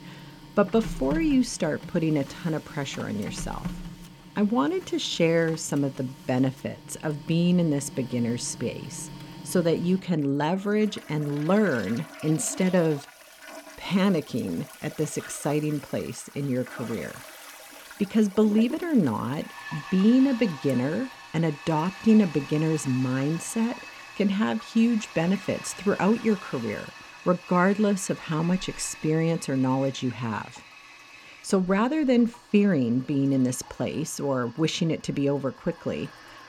But before you start putting a ton of pressure on yourself, I wanted to share some of the benefits of being in this beginner space so that you can leverage and learn instead of panicking at this exciting place in your career. Because believe it or not, being a beginner. And adopting a beginner's mindset can have huge benefits throughout your career, regardless of how much experience or knowledge you have. So, rather than fearing being in this place or wishing it to be over quickly,